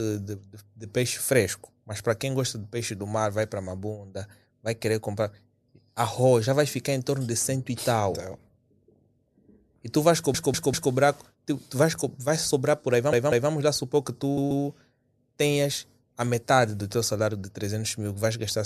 de peixe fresco. Mas para quem gosta de peixe do mar, vai para uma bunda, vai querer comprar. Arroz já vai ficar em torno de cento e tal. Então, e tu vais cobrar, tu, tu vais, cobrar, vai sobrar por aí. Vamos lá supor que tu tenhas a metade do teu salário de trezentos mil, que vais gastar